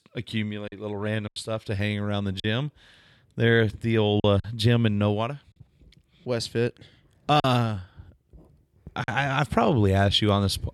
accumulate little random stuff to hang around the gym. There the old uh, gym in No Water West Fit. Uh i've probably asked you on this